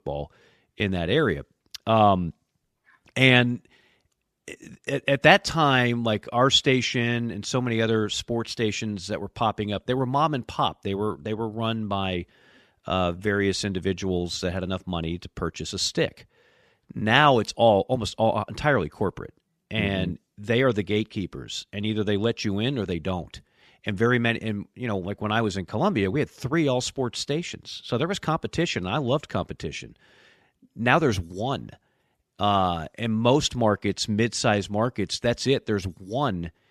in that area. Um, and at, at that time, like our station and so many other sports stations that were popping up, they were mom and pop. They were they were run by uh, various individuals that had enough money to purchase a stick. Now it's all almost all entirely corporate, and mm-hmm. they are the gatekeepers. And either they let you in or they don't. And very many, and you know, like when I was in Columbia, we had three all sports stations, so there was competition. And I loved competition. Now there's one in uh, most markets mid-sized markets that's it there's one